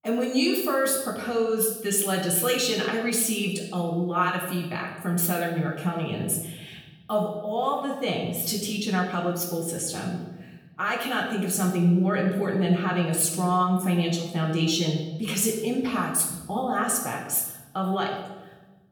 And when you first proposed this legislation, I received a lot of feedback from Southern New York Countyans of all the things to teach in our public school system. I cannot think of something more important than having a strong financial foundation because it impacts all aspects of life.